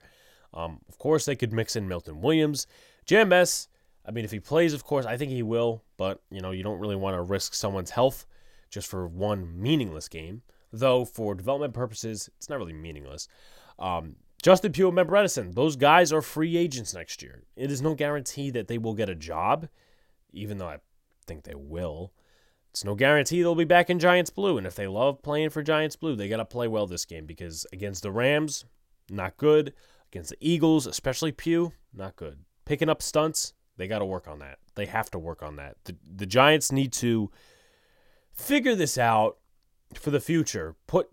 Um, of course, they could mix in Milton Williams. JMS, I mean, if he plays, of course, I think he will, but you know, you don't really want to risk someone's health just for one meaningless game. Though, for development purposes, it's not really meaningless. Um, Justin Pugh and Meb Redison, those guys are free agents next year. It is no guarantee that they will get a job, even though I think they will. It's no guarantee they'll be back in Giants Blue. And if they love playing for Giants Blue, they got to play well this game because against the Rams, not good. Against the Eagles, especially Pew, not good. Picking up stunts, they got to work on that. They have to work on that. The, the Giants need to figure this out for the future put